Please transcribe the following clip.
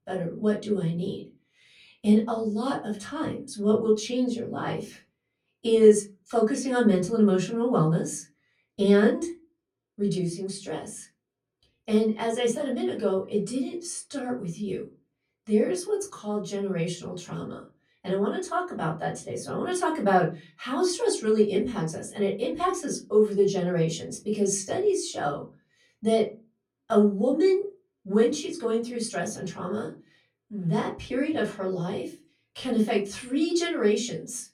better? What do I need? And a lot of times, what will change your life is focusing on mental and emotional wellness and reducing stress. And as I said a minute ago, it didn't start with you. There's what's called generational trauma. And I want to talk about that today. So, I want to talk about how stress really impacts us. And it impacts us over the generations because studies show that a woman, when she's going through stress and trauma, that period of her life can affect three generations